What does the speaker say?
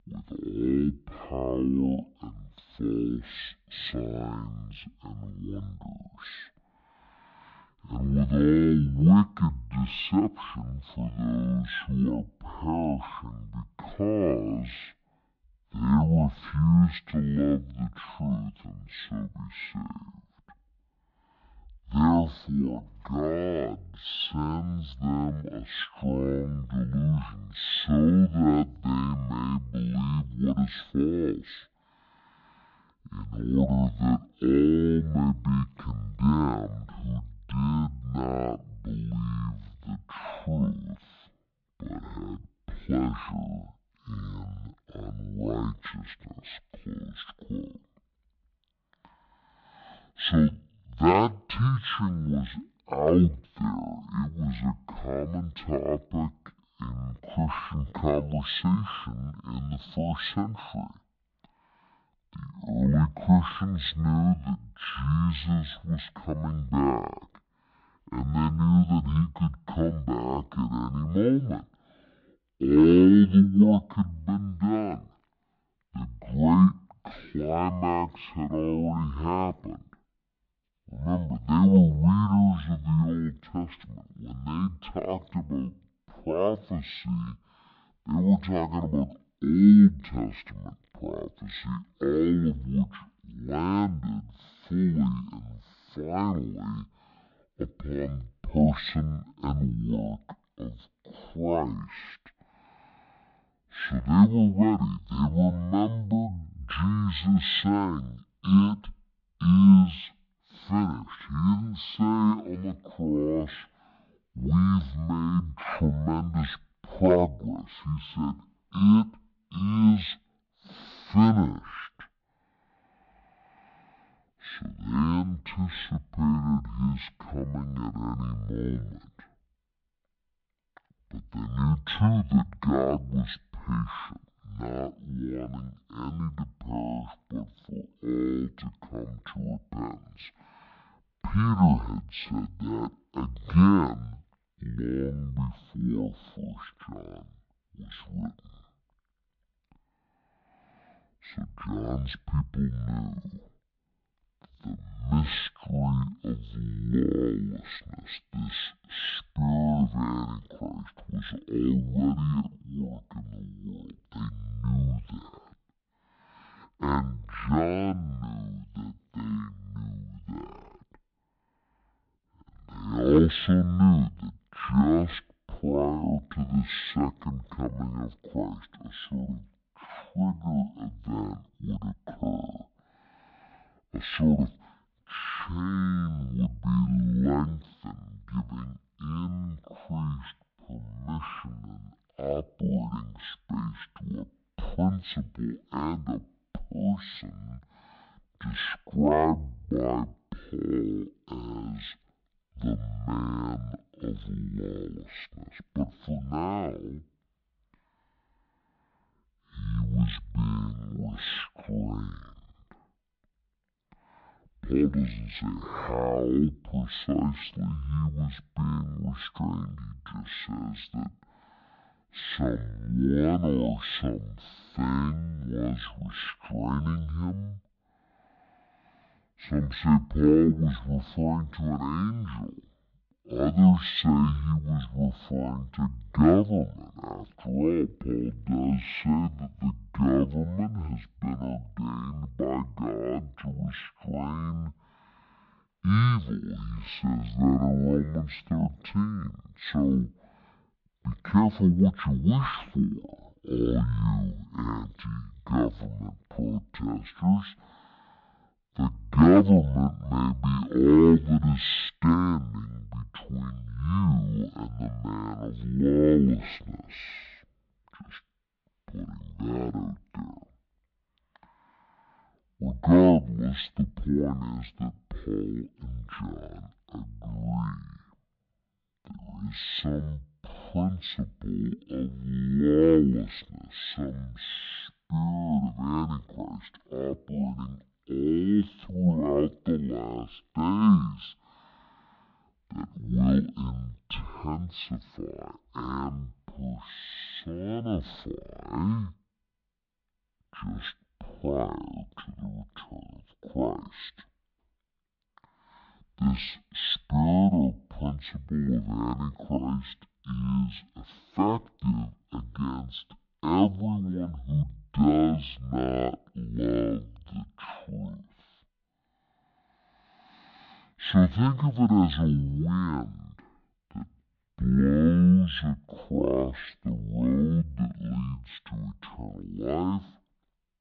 with all power and false signs and wonders, and with all wicked deception for those who are perishing because they refuse to love the truth and so be saved. Therefore, God sends them a strong delusion so that they may believe what is false, in order that all may be condemned who did not believe the truth but had pleasure in unrighteousness. Close quote. So that teaching was out there. It was a common topic in Christian conversation in the first century. The early Christians knew that Jesus was coming back, and they knew that he could come back at any moment. All the work had been done. The great climax had already happened. Remember, they were readers of the Old Testament. When they talked about prophecy, they were talking about Old Testament prophecy, all of which landed fully and finally upon the person and work of Christ. So they were ready. They remembered Jesus saying, "It is finished. He didn't say on the cross, we've made tremendous progress. He said, it is finished. So they anticipated his coming at any moment. But they knew too that God was patient, not wanting any to perish, but for all to come to repentance. Peter had said that again long before 1 John was written. So John's people knew that the mystery of lawlessness, this spirit of Antichrist, was already at work in the world. They knew that and john knew that they knew that and they also knew that just prior to the second coming of christ a sort of trigger event would occur a sort of chain would be lengthened giving increased permission and operating space to a principal and a person described by paul as the man of lawlessness but for now he was being restrained paul doesn't say how precisely he was being restrained he just says that Someone or something was restraining him. Some say Paul was referring to an angel. Others say he was referring to government. After all, Paul does say that the government has been ordained by God to restrain evil. He says that in Romans 13. So be careful what you wish for, all you anti government protesters. The government may be all that is standing between you and the man of lawlessness. Just putting that out there. Regardless, the point is that Paul and John agree. There is some principle of lawlessness, some spirit of Antichrist operating all throughout the last days that will intensify and personify just prior to the return of Christ. This spirit or principle of Antichrist is effective against everyone who does not love the truth. So think of it as a wind that blows across the road that leads to eternal life